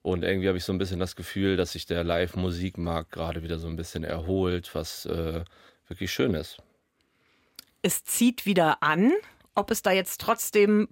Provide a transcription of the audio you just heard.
und irgendwie habe ich so ein bisschen das Gefühl, dass sich der Live-Musikmarkt gerade wieder so ein bisschen erholt, was äh, wirklich schön ist. Es zieht wieder an, ob es da jetzt trotzdem